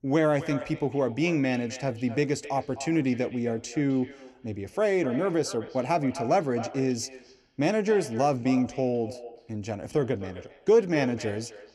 where i think people who are being managed have the biggest opportunity that we are too maybe afraid or nervous or what have you to leverage is Managers love being told in general if they're a good manager. Good managers